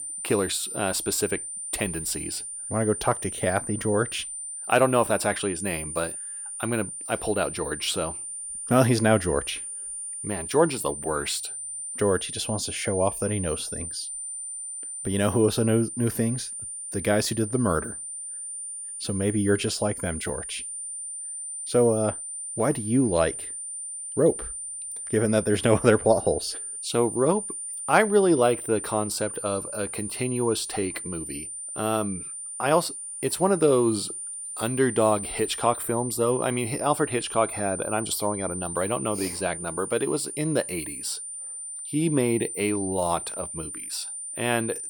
killers' uh, specific tendencies. Want to go talk to Kathy, George? I don't know if that's actually his name, but I'm gonna. I pulled out George. So, well, he's now George. Man, George is the worst. George, he just wants to show off that he knows things. But you know who also knew things? The guys who did the murder. So maybe you're just like them, George. So, uh, why do you like Rope, given that there's no other plot holes? So, Rope, I really like the concept of a continuous take movie. Um, I also, it's one of those underdog Hitchcock films, though. I mean, Alfred Hitchcock had, and I'm just throwing out a number. I don't know the exact number, but it was in the '80s. He made a lot of movies, and